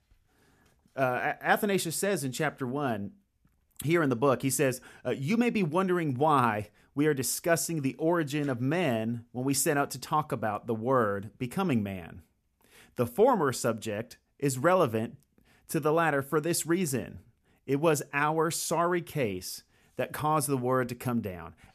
Uh, uh, Athanasius says in chapter one here in the book, he says, uh, You may be wondering why we are discussing the origin of men when we set out to talk about the word becoming man. The former subject is relevant to the latter for this reason it was our sorry case that caused the word to come down,